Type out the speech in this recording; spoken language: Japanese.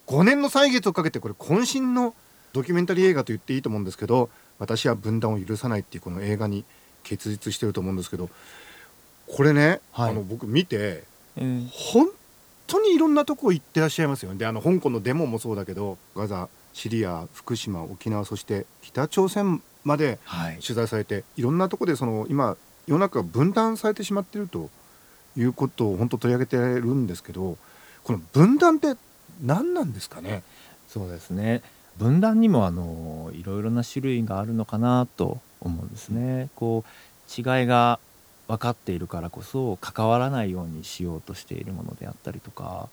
5年の歳月をかけてこれ渾身のドキュメンタリー映画と言っていいと思うんですけど「私は分断を許さない」っていうこの映画に結実してると思うんですけどこれね、はい、あの僕見て本当、えー、にいろんなとこ行ってらっしゃいますよねであの香港のデモもそうだけどガザーシリア福島沖縄そして北朝鮮まで取材されて、はい、いろんなとこでその今世の中分断されてしまってるということを本当取り上げてられるんですけどこの分断って何なんですかねそうですね分断にもいいろいろな種類があるのかなと思うんですね。うん、こう違いが分かっているからこそ関わらないようにしようとしているものであったりとか